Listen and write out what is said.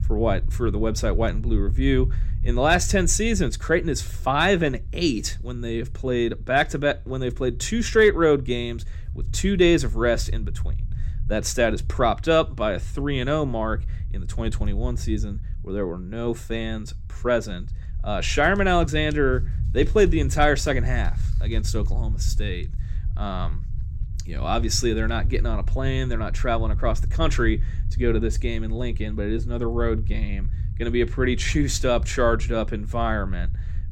For white, for the website White and Blue Review in the last ten seasons Creighton is five and eight when they've played back to back, when they've played two straight road games with two days of rest in between that stat is propped up by a three and mark in the 2021 season where there were no fans present uh, Shireman Alexander they played the entire second half against Oklahoma State. Um, you know obviously they're not getting on a plane they're not traveling across the country to go to this game in lincoln but it is another road game going to be a pretty juiced up charged up environment